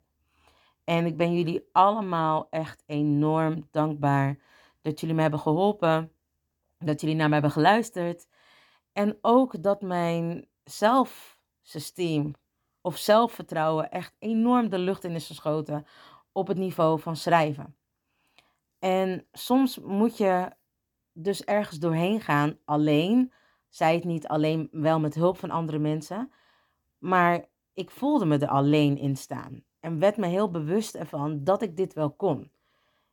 En ik ben jullie allemaal echt enorm dankbaar dat jullie me hebben geholpen, dat jullie naar me hebben geluisterd. En ook dat mijn zelfsysteem of zelfvertrouwen echt enorm de lucht in is geschoten op het niveau van schrijven. En soms moet je dus ergens doorheen gaan alleen, zij het niet alleen, wel met hulp van andere mensen, maar ik voelde me er alleen in staan. En werd me heel bewust ervan dat ik dit wel kon.